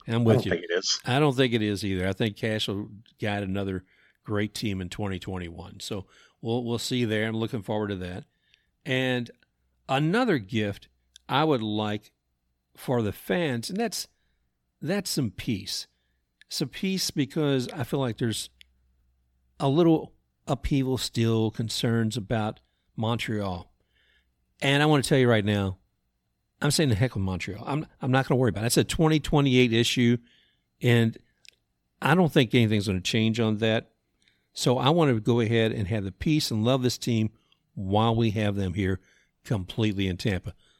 I'm with I you. Is. I don't think it is either. I think Cash will guide another great team in 2021. So we'll we'll see there. I'm looking forward to that and another gift i would like for the fans and that's that's some peace some peace because i feel like there's a little upheaval still concerns about montreal and i want to tell you right now i'm saying the heck with montreal I'm, I'm not going to worry about it it's a 2028 issue and i don't think anything's going to change on that so i want to go ahead and have the peace and love this team while we have them here completely in tampa